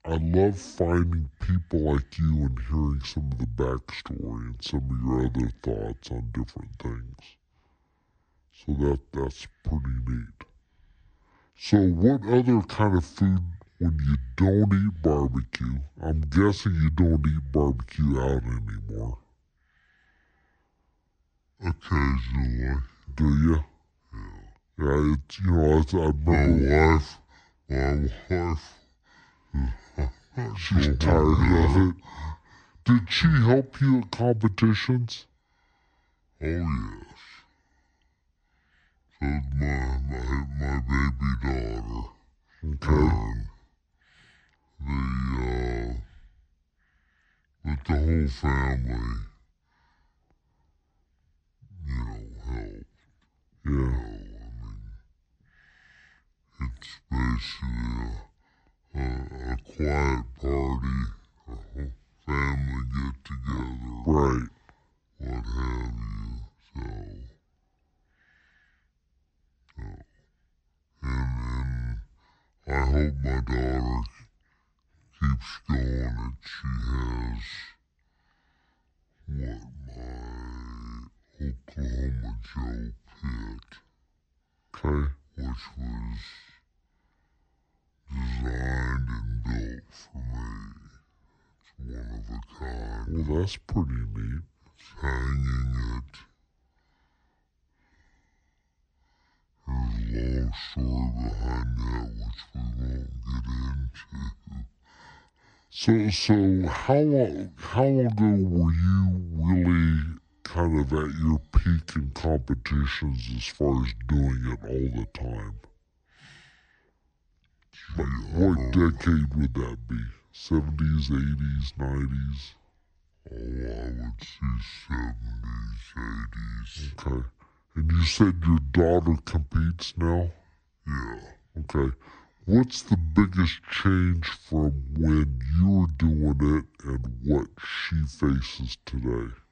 i love finding people like you and hearing some of the backstory and some of your other thoughts on different things so that that's pretty neat so, what other kind of food when you don't eat barbecue? I'm guessing you don't eat barbecue out anymore. Occasionally, do you? Yeah. Yeah, it's you know I, I remember my wife. When, my wife, I'm not she's going tired there. of it. Did she help you at competitions? oh yes. So did my, my my baby daughter okay. Karen, the, uh but the whole family, you know, helped. Yeah. You no, know, I mean, it's basically a. Uh, a quiet party, a family get-together, right? what have you? so, no. and, and i hope my daughter keeps going that she has what? my oklahoma joe pit, Okay. which was designed and built for me. it's one of a kind. well, that's pretty neat. it's hanging it. there's a long story behind that, which we won't get into. So so, how long, how long ago were you really kind of at your peak in competitions as far as doing it all the time? Gee, like, what decade know. would that be? Seventies, eighties, nineties? Oh, I would say seventies, eighties. Okay, and you said your daughter competes now? Yeah. Okay, what's the biggest change from when you were doing it and what she faces today?